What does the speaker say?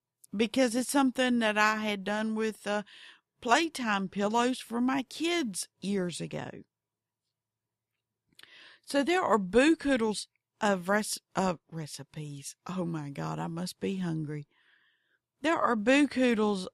because it's something that i had done with the uh, playtime pillows for my kids years ago. so there are boo coodles of of res- uh, recipes oh my god i must be hungry there are boo coodles